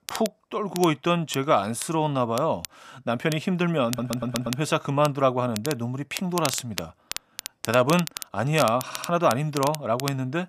푹 떨구고 있던 제가 안쓰러웠나 봐요. 남편이 힘들면 회사 그만두라고 하는데 눈물이 핑 돌았습니다. 대답은 아니야. 하나도 안 힘들어라고 했는데